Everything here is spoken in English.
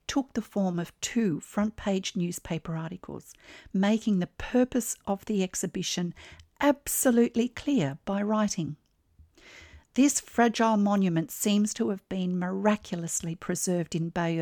took the form of two front page newspaper articles, making the purpose of the exhibition absolutely clear by writing. This fragile monument seems to have been miraculously preserved in